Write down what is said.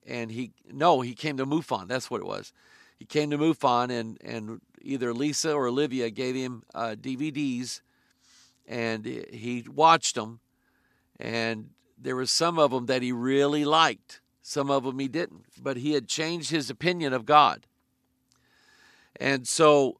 and he no he came to Mufon that's what it was he came to Mufon and and either Lisa or Olivia gave him uh, DVDs and he watched them and there were some of them that he really liked some of them he didn't, but he had changed his opinion of God. And so uh,